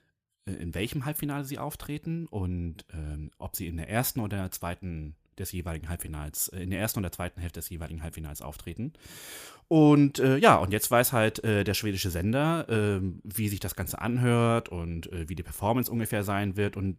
in welchem Halbfinale sie auftreten und ähm, ob sie in der ersten oder der zweiten des jeweiligen Halbfinals in der ersten und der zweiten Hälfte des jeweiligen Halbfinals auftreten. Und äh, ja, und jetzt weiß halt äh, der schwedische Sender, äh, wie sich das Ganze anhört und äh, wie die Performance ungefähr sein wird und